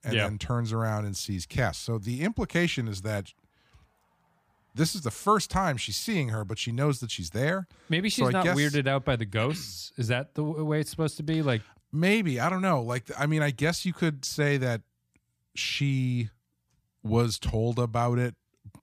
And yep. then turns around and sees Kess So the implication is that. This is the first time she's seeing her, but she knows that she's there. Maybe she's so not guess... weirded out by the ghosts. Is that the way it's supposed to be? Like, maybe I don't know. Like, I mean, I guess you could say that she was told about it